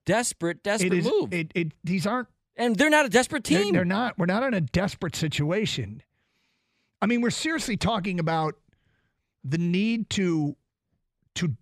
desperate desperate it is, move it, it, these aren't and they're not a desperate team they're, they're not we're not in a desperate situation i mean we're seriously talking about the need to to